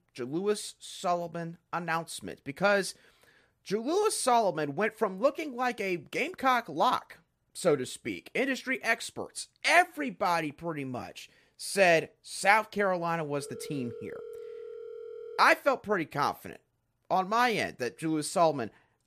Julius Solomon announcement? Because Julius Solomon went from looking like a gamecock lock, so to speak. Industry experts, everybody pretty much said South Carolina was the team here. I felt pretty confident on my end that Julius Solomon